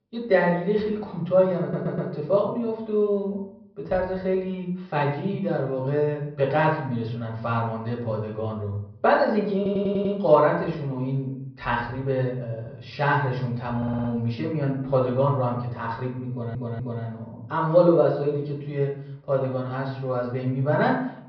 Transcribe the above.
یه درگیری خیلی کوتاهی هم اتفاق میفته و به طرز خیلی فجی در واقع به قتل میرسونن فرمانده پادگان رو بعد از اینکه این قارتشون و این تخریب شهرشون تموم میشه میان پادگان رو هم که تخریب میکنن و اموال و وسایلی که توی پادگان هست رو از بین میبرن